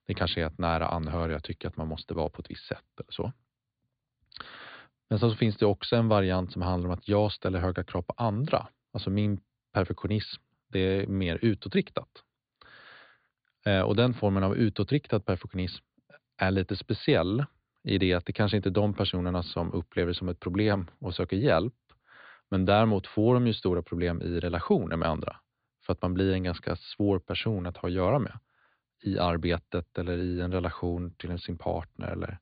kanske är att nära anhöriga tycker att man måste vara på ett visst sätt eller så. Men sen så finns det också en variant som handlar om att jag ställer höga krav på andra. Alltså min perfektionism, det är mer utåtriktat. Och Den formen av utåtriktad perfektionism är lite speciell i det att det kanske inte är de personerna som upplever det som ett problem och söker hjälp. Men Däremot får de ju stora problem i relationer med andra för att man blir en ganska svår person att ha att göra med i arbetet eller i en relation till sin partner eller